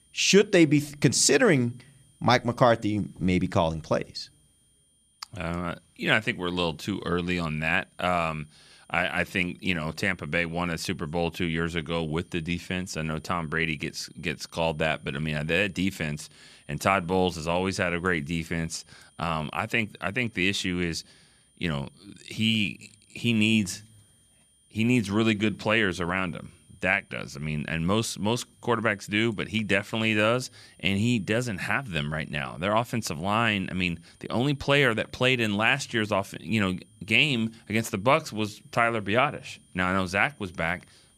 should they be considering Mike McCarthy maybe calling plays? Uh, you know, I think we're a little too early on that. Um, I, I think you know Tampa Bay won a Super Bowl two years ago with the defense. I know Tom Brady gets gets called that, but I mean that defense. And Todd Bowles has always had a great defense. Um, I think I think the issue is, you know, he he needs he needs really good players around him. Dak does. I mean, and most most quarterbacks do, but he definitely does. And he doesn't have them right now. Their offensive line, I mean, the only player that played in last year's off, you know, game against the Bucks was Tyler Biatish. Now I know Zach was back,